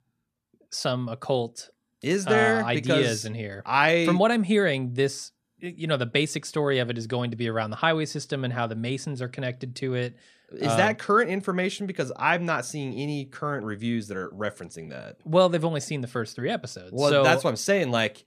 some occult is there uh, ideas because in here. I from what I'm hearing this you know, the basic story of it is going to be around the highway system and how the masons are connected to it. Is um, that current information? Because I'm not seeing any current reviews that are referencing that. Well, they've only seen the first three episodes. Well, so, that's what I'm saying. Like,